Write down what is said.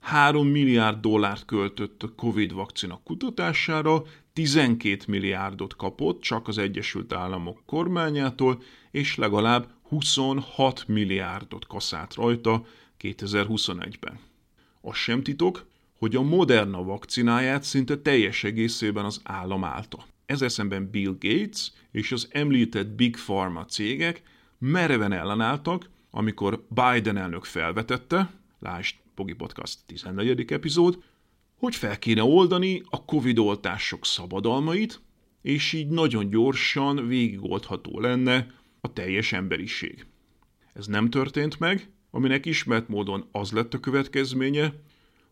3 milliárd dollárt költött a COVID vakcina kutatására, 12 milliárdot kapott csak az Egyesült Államok kormányától, és legalább 26 milliárdot kaszált rajta 2021-ben. Az sem titok, hogy a Moderna vakcináját szinte teljes egészében az állam állta. Ezzel szemben Bill Gates és az említett big pharma cégek mereven ellenálltak, amikor Biden elnök felvetette, lást Pogi Podcast 14. epizód, hogy fel kéne oldani a COVID oltások szabadalmait, és így nagyon gyorsan végigoldható lenne a teljes emberiség? Ez nem történt meg, aminek ismert módon az lett a következménye,